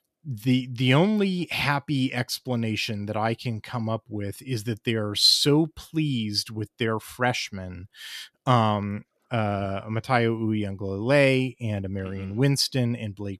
the, the only happy explanation that I can come up with is that they are so pleased with their freshmen. Um, uh, Matteo Uyanglole and a Marion mm-hmm. Winston and